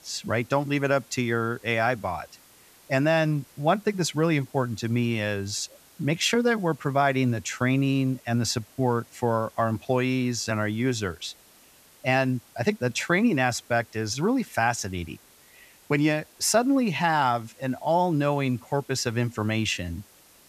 right? Don't leave it up to your AI bot. And then, one thing that's really important to me is make sure that we're providing the training and the support for our employees and our users. And I think the training aspect is really fascinating. When you suddenly have an all knowing corpus of information,